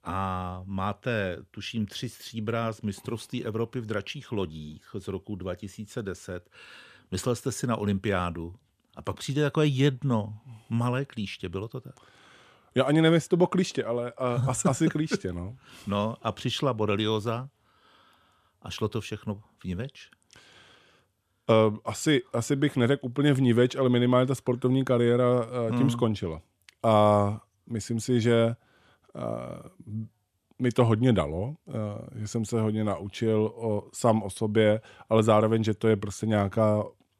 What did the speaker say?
a máte, tuším, tři stříbra z mistrovství Evropy v dračích lodích z roku 2010. Myslel jste si na olympiádu a pak přijde takové jedno malé klíště. Bylo to tak? Já ani nevím, jestli to bylo klíště, ale a, asi klíště. No. no a přišla borelioza, a šlo to všechno vníveč? Asi, asi bych neřekl úplně vníveč, ale minimálně ta sportovní kariéra tím mm. skončila. A myslím si, že mi to hodně dalo, že jsem se hodně naučil o, sám o sobě, ale zároveň, že to je prostě nějaká